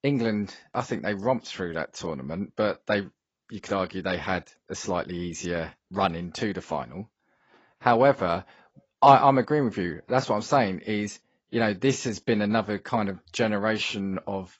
England—I think they romped through that tournament, but they—you could argue—they had a slightly easier run into the final. However, I, I'm agreeing with you. That's what I'm saying. Is you know, this has been another kind of generation of